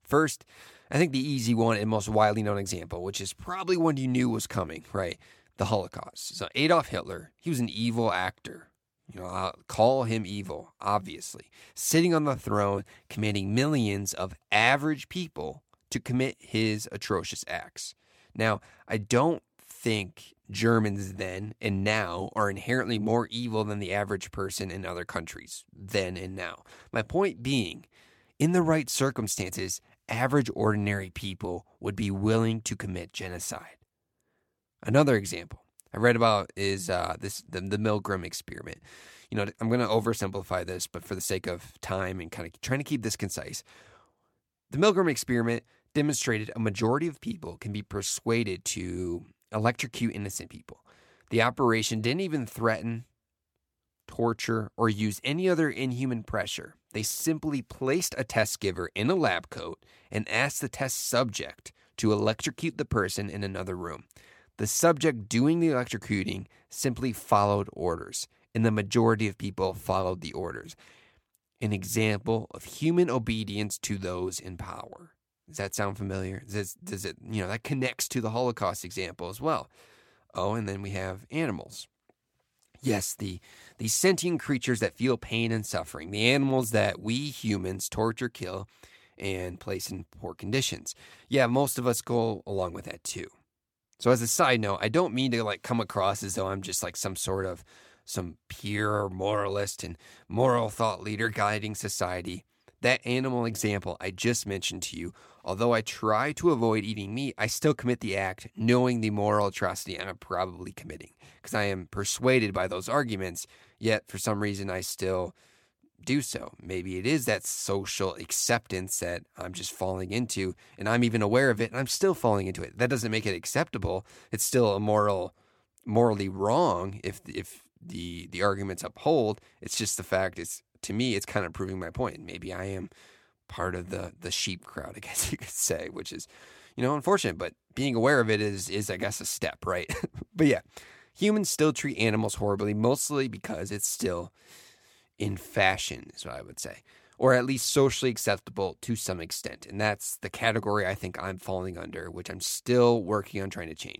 first, I think the easy one and most widely known example, which is probably one you knew was coming, right? The Holocaust. So, Adolf Hitler, he was an evil actor. You know, I'll call him evil, obviously, sitting on the throne commanding millions of average people to commit his atrocious acts. Now, I don't think Germans then and now are inherently more evil than the average person in other countries then and now. My point being, in the right circumstances, average ordinary people would be willing to commit genocide. Another example. I read about is uh, this the, the Milgram experiment. You know I'm going to oversimplify this, but for the sake of time and kind of trying to keep this concise, the Milgram experiment demonstrated a majority of people can be persuaded to electrocute innocent people. The operation didn't even threaten torture or use any other inhuman pressure. They simply placed a test giver in a lab coat and asked the test subject to electrocute the person in another room. The subject doing the electrocuting simply followed orders and the majority of people followed the orders. An example of human obedience to those in power. Does that sound familiar? Does, does it, you know, that connects to the Holocaust example as well. Oh, and then we have animals. Yes, the, the sentient creatures that feel pain and suffering, the animals that we humans torture, kill, and place in poor conditions. Yeah, most of us go along with that too. So, as a side note, I don't mean to like come across as though I'm just like some sort of some pure moralist and moral thought leader guiding society. That animal example I just mentioned to you, although I try to avoid eating meat, I still commit the act knowing the moral atrocity I'm probably committing because I am persuaded by those arguments. Yet, for some reason, I still. Do so, maybe it is that social acceptance that I'm just falling into, and i'm even aware of it, and I'm still falling into it that doesn't make it acceptable it's still a morally wrong if if the the arguments uphold it's just the fact it's to me it's kind of proving my point. maybe I am part of the the sheep crowd, I guess you could say, which is you know unfortunate, but being aware of it is is I guess a step right, but yeah, humans still treat animals horribly mostly because it's still. In fashion, is what I would say, or at least socially acceptable to some extent. And that's the category I think I'm falling under, which I'm still working on trying to